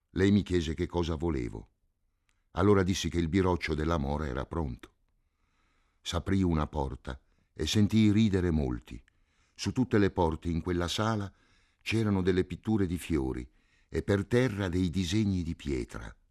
Lei mi chiese che cosa volevo. Allora dissi che il biroccio dell'amore era pronto. Saprì una porta e sentii ridere molti. Su tutte le porte in quella sala c'erano delle pitture di fiori e per terra dei disegni di pietra